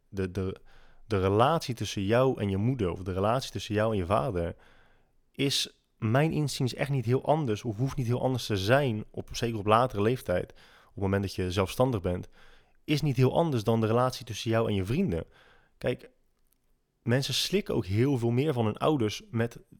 de, de relatie tussen jou en je moeder, of de relatie tussen jou en je vader, is mijn inziens echt niet heel anders, of hoeft niet heel anders te zijn, op, zeker op latere leeftijd, op het moment dat je zelfstandig bent, is niet heel anders dan de relatie tussen jou en je vrienden. Kijk, mensen slikken ook heel veel meer van hun ouders met